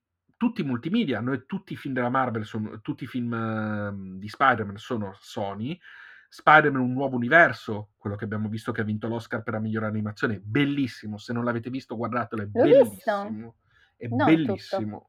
tutti i multimedia noi tutti i film della Marvel sono, tutti i film uh, di Spider-Man sono Sony Spider-Man, un nuovo universo, quello che abbiamo visto, che ha vinto l'Oscar per la migliore animazione, è bellissimo. Se non l'avete visto, guardatelo! È L'ho bellissimo! Visto? È no, bellissimo!